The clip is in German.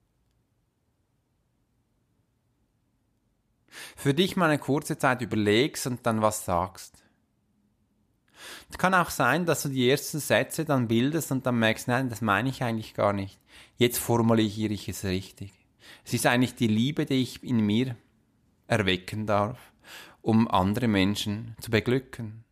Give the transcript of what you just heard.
Für dich mal eine kurze Zeit überlegst und dann was sagst. Es kann auch sein, dass du die ersten Sätze dann bildest und dann merkst, nein, das meine ich eigentlich gar nicht. Jetzt formuliere ich es richtig. Es ist eigentlich die Liebe, die ich in mir erwecken darf, um andere Menschen zu beglücken.